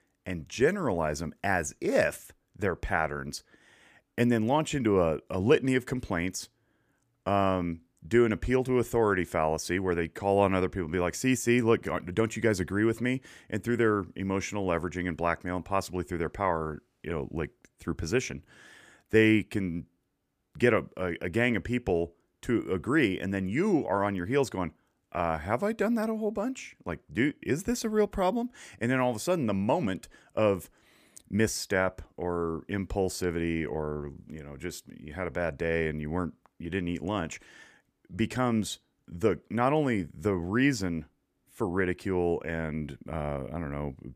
and generalize them as if they're patterns, and then launch into a, a litany of complaints, um, do an appeal to authority fallacy where they call on other people and be like, CC, look, don't you guys agree with me? And through their emotional leveraging and blackmail, and possibly through their power, you know, like through position, they can get a, a, a gang of people to agree and then you are on your heels going uh, have i done that a whole bunch like dude is this a real problem and then all of a sudden the moment of misstep or impulsivity or you know just you had a bad day and you weren't you didn't eat lunch becomes the not only the reason for ridicule and uh, i don't know